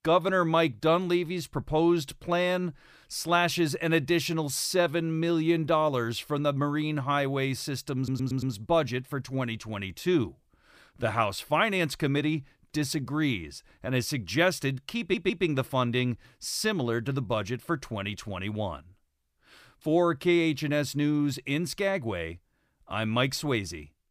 Governor Mike Dunleavy's proposed plan slashes an additional seven million dollars from the marine highway system's budget for 2022. The House Finance Committee disagrees and has suggested keeping the funding similar to the budget for 2021. For KHNS News in Skagway, I'm Mike Swayze.